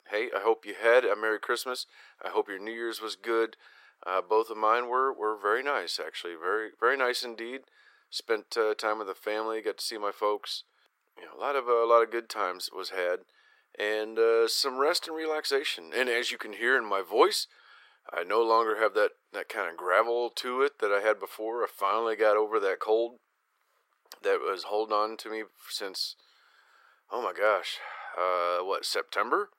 hey, I hope you had a merry Christmas. I hope your New Year's was good. Uh, both of mine were, were very nice, actually, very very nice indeed. Spent uh, time with the family, got to see my folks. You know, a lot of uh, a lot of good times was had, and uh, some rest and relaxation. And as you can hear in my voice, I no longer have that that kind of gravel to it that I had before. I finally got over that cold that was holding on to me since oh my gosh uh, what september